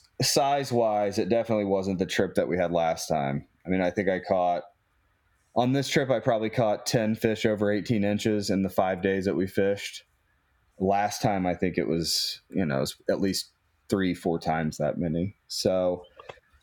s- size wise, it definitely wasn't the trip that we had last time. I mean, I think I caught on this trip. I probably caught ten fish over eighteen inches in the five days that we fished. Last time, I think it was you know it was at least three, four times that many. So